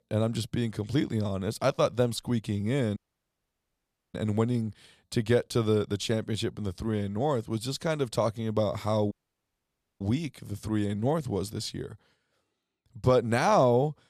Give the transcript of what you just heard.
and i'm just being completely honest i thought them squeaking in and winning to get to the the championship in the 3a north was just kind of talking about how weak the 3a north was this year but now